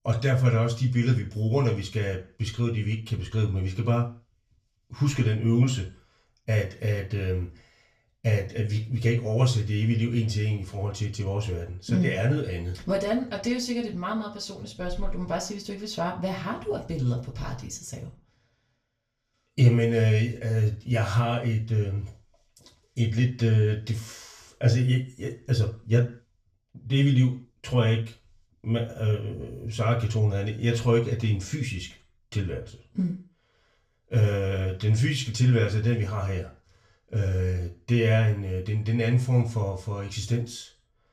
og derfor er det også de billeder, vi bruger, når vi skal beskrive de, vi ikke kan beskrive. Men vi skal bare huske den øvelse, at, at, øhm, at, at vi, vi kan ikke oversætte det evige liv en til en i forhold til, til vores verden. Så mm. det er noget andet. Hvordan? Og det er jo sikkert et meget, meget personligt spørgsmål. Du må bare sige, hvis du ikke vil svare, hvad har du af billeder på Paradis så Jamen, øh, øh, jeg har et øh, et lidt øh, def, altså, jeg, jeg, altså, jeg det vil jo tror jeg ikke, øh, så ikke Jeg tror ikke, at det er en fysisk tilværelse. Mm. Øh, den fysiske tilværelse, den vi har her, øh, det er en øh, den anden form for for eksistens,